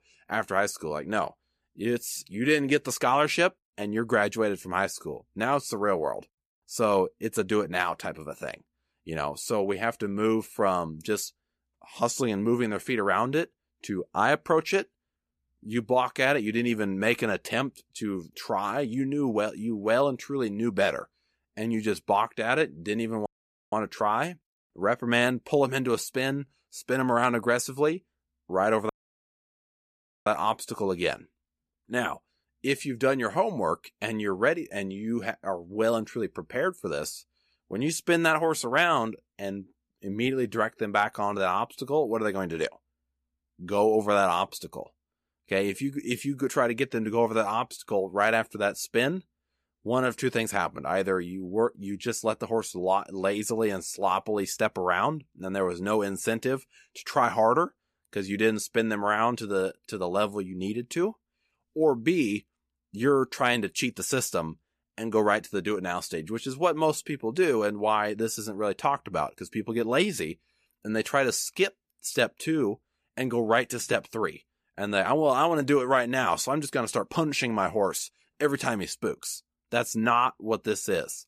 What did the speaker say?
after high school. Like no, it's you didn't get the scholarship and you're graduated from high school. Now it's the real world, so it's a do it now type of a thing. You know, so we have to move from just hustling and moving their feet around it to I approach it you balk at it you didn't even make an attempt to try you knew well you well and truly knew better and you just balked at it didn't even want to try reprimand pull him into a spin spin him around aggressively ride over that obstacle again now if you've done your homework and you're ready and you ha- are well and truly prepared for this when you spin that horse around and immediately direct them back onto that obstacle what are they going to do go over that obstacle Okay. If you, if you could try to get them to go over that obstacle right after that spin, one of two things happened. Either you were, you just let the horse lo- lazily and sloppily step around and then there was no incentive to try harder because you didn't spin them around to the, to the level you needed to. Or B, you're trying to cheat the system and go right to the do it now stage, which is what most people do and why this isn't really talked about because people get lazy and they try to skip step two and go right to step three. And they, well, I want to do it right now. So I'm just going to start punishing my horse every time he spooks. That's not what this is.